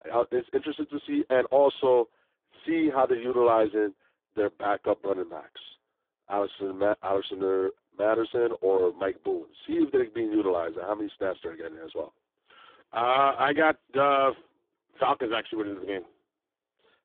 Uh, Is interested to see, and also see how they're utilizing their backup running backs, Alexander Ma- Alexander Madison or Mike Boone. See if they're being utilized, and how many snaps they're getting as well. Uh, I got the uh, Falcons actually winning this game.